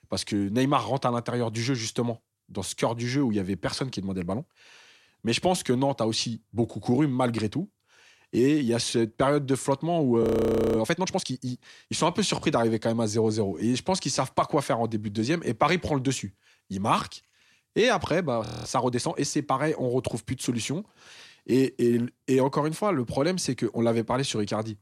parce que Neymar rentre à l'intérieur du jeu, justement. Dans ce cœur du jeu où il n'y avait personne qui demandait le ballon. Mais je pense que Nantes a aussi beaucoup couru malgré tout. Et il y a cette période de flottement où, euh, en fait, Nantes, je pense qu'ils il, sont un peu surpris d'arriver quand même à 0-0. Et je pense qu'ils ne savent pas quoi faire en début de deuxième. Et Paris prend le dessus. Il marque. Et après, bah, ça redescend. Et c'est pareil, on ne retrouve plus de solution. Et, et, et encore une fois, le problème, c'est que on l'avait parlé sur Ricardi.